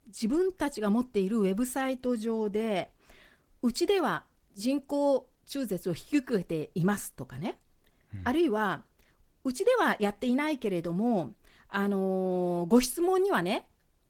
自分たちが持っているウェブサイト上で「うちでは人工中絶を引き受けています」とかね、うん、あるいは「うちではやっていないけれども、あのー、ご質問にはね